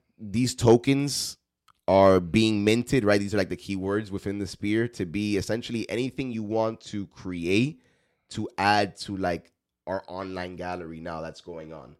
these tokens are being minted right. These are like the keywords within the sphere to be essentially anything you want to create. To add to like our online gallery now that's going on.